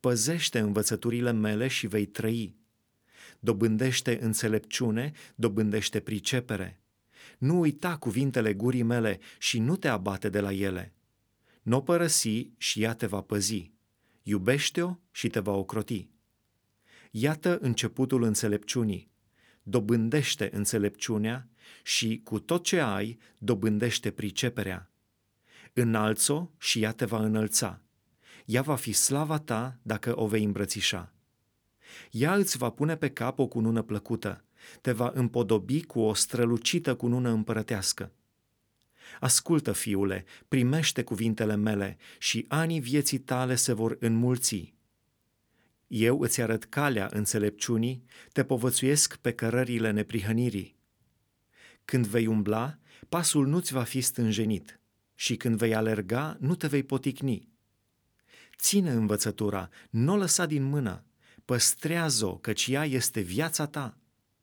păzește învățăturile mele și vei trăi dobândește înțelepciune, dobândește pricepere. Nu uita cuvintele gurii mele și nu te abate de la ele. Nu n-o părăsi și ea te va păzi. Iubește-o și te va ocroti. Iată începutul înțelepciunii. Dobândește înțelepciunea și, cu tot ce ai, dobândește priceperea. înalț și ea te va înălța. Ea va fi slava ta dacă o vei îmbrățișa. Ea îți va pune pe cap o cunună plăcută, te va împodobi cu o strălucită cunună împărătească. Ascultă, fiule, primește cuvintele mele și anii vieții tale se vor înmulți. Eu îți arăt calea înțelepciunii, te povățuiesc pe cărările neprihănirii. Când vei umbla, pasul nu-ți va fi stânjenit și când vei alerga, nu te vei poticni. Ține învățătura, nu o lăsa din mână, păstrează-o, căci ea este viața ta.